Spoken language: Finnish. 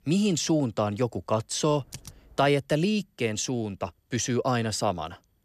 mihin suuntaan joku katsoo, tai että liikkeen suunta pysyy aina samana.